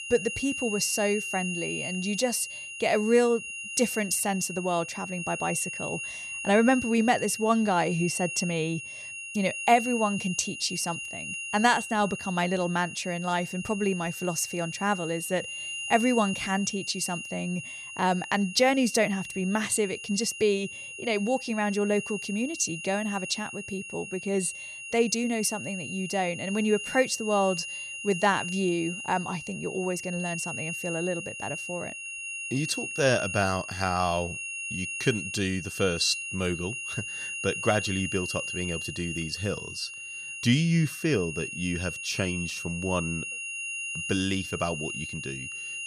but the people were so friendly and you just get a real different sense of the world traveling by bicycle and i remember we met this one guy who said to me you know, everyone can teach you something. And that's now become my little mantra in life, and probably my philosophy on travel is that everyone can teach you something. Um, and journeys don't have to be massive. It can just be, you know, walking around your local community, go and have a chat with people because they do know something that you don't. And when you approach the world with that view, um, I think you're always going to learn something and feel a little bit better for it. You talked there about how. You couldn't do the first mogul, but gradually you built up to being able to do these hills. Do you feel that you have changed from one belief about what you can do